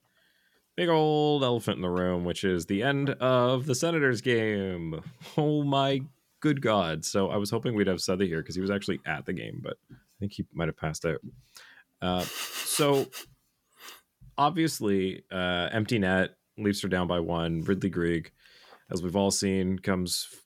uh, big old elephant in the room, which is the end of the senators game. Oh my good god. So I was hoping we'd have Suthe here because he was actually at the game, but I think he might have passed out. Uh, so obviously uh empty net leaps her down by one, Ridley Grieg, as we've all seen, comes